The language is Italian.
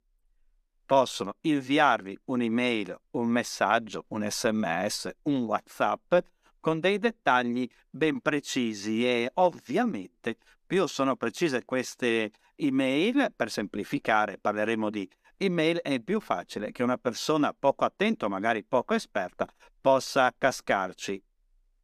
possono inviarvi un'email, un messaggio, un sms, un whatsapp con dei dettagli ben precisi e ovviamente più sono precise queste email per semplificare parleremo di email è più facile che una persona poco attenta o magari poco esperta possa cascarci.